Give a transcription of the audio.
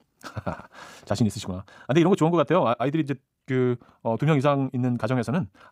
자신 있으시구나. 아 근데 이런 거 좋은 것 같아요. 아, 아이들이 이제 그어두명 이상 있는 가정에서는